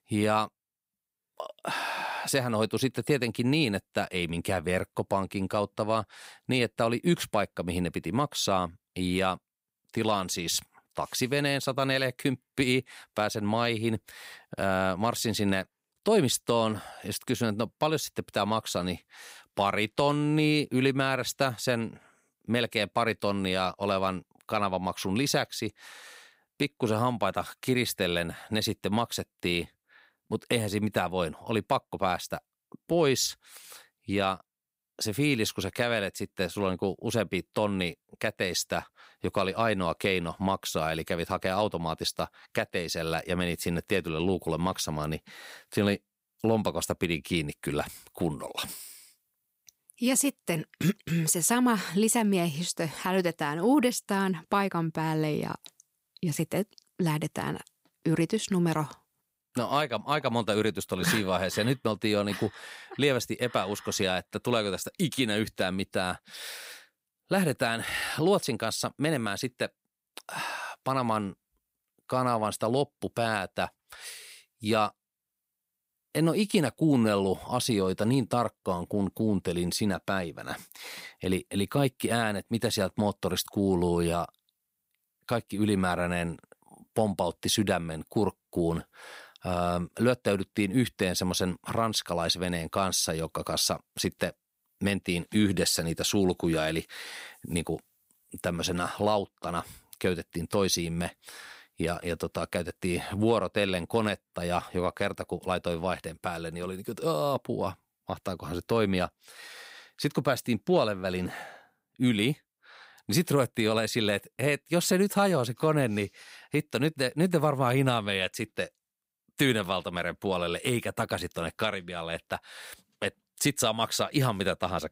ja sehän hoitu sitten tietenkin niin, että ei minkään verkkopankin kautta, vaan niin, että oli yksi paikka, mihin ne piti maksaa ja tilaan siis taksiveneen 140, pääsen maihin, Marsin marssin sinne toimistoon ja sitten kysyn, että no, paljon sitten pitää maksaa, niin pari tonnia ylimääräistä, sen melkein pari tonnia olevan maksun lisäksi. Pikkuisen hampaita kiristellen ne sitten maksettiin, mutta eihän se mitään voin. Oli pakko päästä pois ja se fiilis, kun sä kävelet sitten, sulla on niin useampi tonni käteistä, joka oli ainoa keino maksaa, eli kävit hakea automaattista käteisellä ja menit sinne tietylle luukulle maksamaan, niin siinä oli lompakosta pidin kiinni kyllä kunnolla. Ja sitten se sama lisämiehistö hälytetään uudestaan paikan päälle ja, ja sitten lähdetään yritysnumero No aika, aika, monta yritystä oli siinä vaiheessa ja nyt me oltiin jo niin kuin lievästi epäuskoisia, että tuleeko tästä ikinä yhtään mitään. Lähdetään Luotsin kanssa menemään sitten Panaman kanavan sitä loppupäätä ja en ole ikinä kuunnellut asioita niin tarkkaan kuin kuuntelin sinä päivänä. Eli, eli kaikki äänet, mitä sieltä moottorista kuuluu ja kaikki ylimääräinen pompautti sydämen kurkkuun. Öö, lyöttäydyttiin yhteen semmoisen ranskalaisveneen kanssa, joka kanssa sitten mentiin yhdessä niitä sulkuja, eli niin kuin tämmöisenä lauttana käytettiin toisiimme ja, ja tota, käytettiin vuorotellen konetta ja joka kerta kun laitoin vaihteen päälle, niin oli niin kuin, että apua, mahtaakohan se toimia. Sitten kun päästiin puolen välin yli, niin sitten ruvettiin olemaan silleen, että hei, jos se nyt hajoaa se kone, niin hitto, nyt ne, nyt ne varmaan hinaa meidät, sitten Tyynen valtameren puolelle eikä takaisin tuonne Karibialle, että, että, sit saa maksaa ihan mitä tahansa,